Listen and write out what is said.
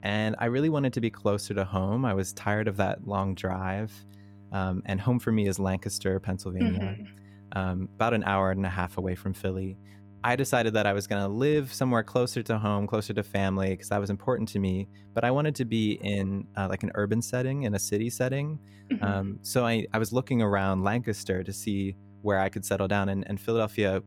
And I really wanted to be closer to home. I was tired of that long drive. Um, and home for me is Lancaster, Pennsylvania. Mm-hmm. Um, about an hour and a half away from Philly, I decided that I was gonna live somewhere closer to home, closer to family because that was important to me. but I wanted to be in uh, like an urban setting in a city setting. Mm-hmm. Um, so I, I was looking around Lancaster to see where I could settle down and, and Philadelphia